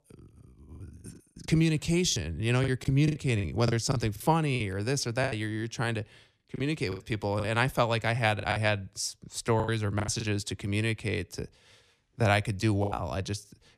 Communication, you know, you're communicating whether it's something funny or this or that. You're you're trying to communicate with people, and, and I felt like I had I had stories or messages to communicate to, that I could do well. I just